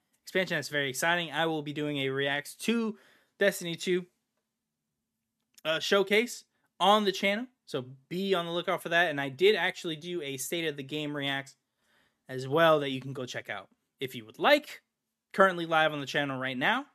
expansion. That's very exciting. I will be doing a Reacts to Destiny 2 uh, showcase on the channel. So be on the lookout for that. And I did actually do a state of the game react as well that you can go check out if you would like. Currently live on the channel right now.